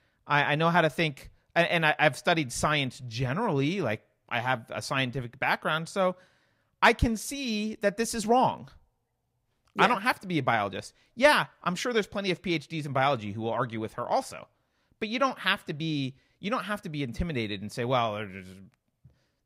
I, I know how to think, and I've studied science generally, like I have a scientific background, so I can see that this is wrong. Yeah. I don't have to be a biologist. Yeah, I'm sure there's plenty of PhDs in biology who will argue with her also. But you don't have to be you don't have to be intimidated and say, Well,